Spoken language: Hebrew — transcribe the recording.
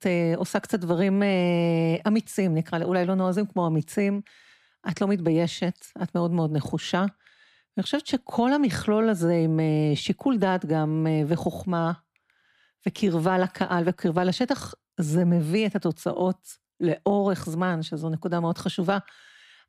עושה קצת דברים אמיצים, נקרא, אולי לא נועזים כמו אמיצים, את לא מתביישת, את מאוד מאוד נחושה. אני חושבת שכל המכלול הזה, עם שיקול דעת גם, וחוכמה, וקרבה לקהל, וקרבה לשטח, זה מביא את התוצאות לאורך זמן, שזו נקודה מאוד חשובה.